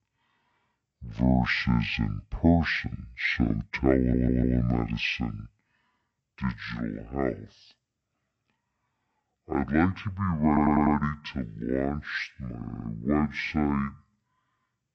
versus in person. So, telemedicine, digital health. I'd like to be ready to launch my website